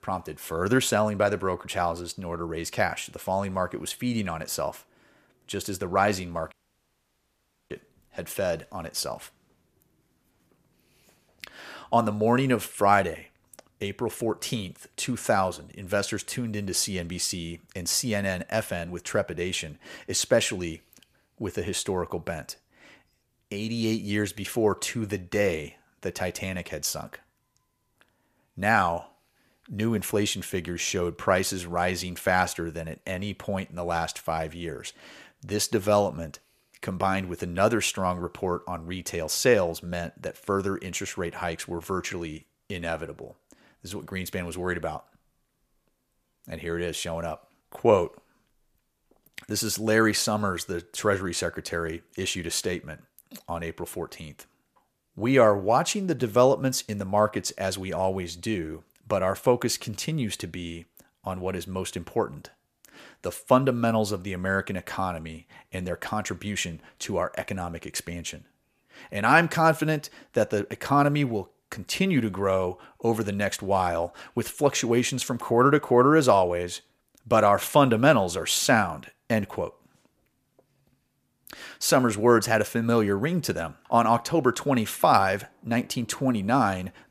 prompted further selling by the brokerage houses in order to raise cash. The falling market was feeding on itself, just as the rising market had fed on itself. On the morning of Friday, April 14th, 2000, investors tuned into CNBC and CNN FN with trepidation, especially with a historical bent. 88 years before to the day the Titanic had sunk. Now, new inflation figures showed prices rising faster than at any point in the last five years. This development combined with another strong report on retail sales meant that further interest rate hikes were virtually inevitable. This is what Greenspan was worried about. And here it is showing up. Quote: This is Larry Summers, the Treasury Secretary, issued a statement on April 14th. We are watching the developments in the markets as we always do, but our focus continues to be on what is most important the fundamentals of the American economy and their contribution to our economic expansion. And I'm confident that the economy will continue to grow over the next while, with fluctuations from quarter to quarter as always, but our fundamentals are sound, End quote. Summers' words had a familiar ring to them. On October 25,